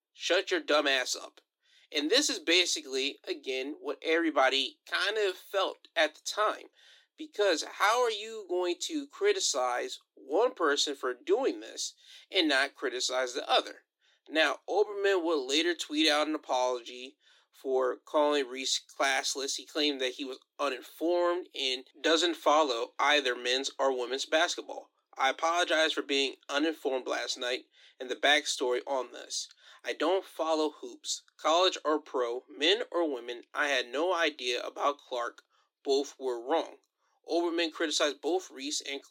Shut your dumb ass up. And this is basically, again, what everybody kind of felt at the time. Because how are you going to criticize one person for doing this and not criticize the other? Now, Oberman will later tweet out an apology for calling Reese classless. He claimed that he was uninformed and doesn't follow either men's or women's basketball. I apologize for being uninformed last night and the backstory on this. I don't follow hoops. College or pro, men or women, I had no idea about Clark. Both were wrong. Overman criticized both Reese and